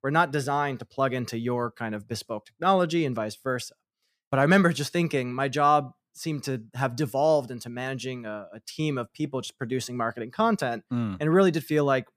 were not designed to plug into your kind of bespoke technology and vice versa. But I remember just thinking my job seemed to have devolved into managing a, a team of people just producing marketing content, mm. and it really did feel like